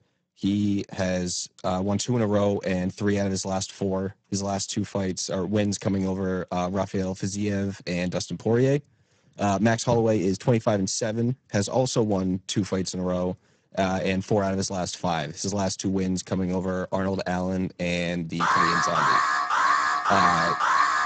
He has uh, won two in a row and three out of his last four. His last two fights are wins coming over uh, Rafael Fiziev and Dustin Poirier. Uh, Max Holloway is twenty-five and seven. Has also won two fights in a row uh, and four out of his last five. His last two wins coming over Arnold Allen and the Korean Zombie. Uh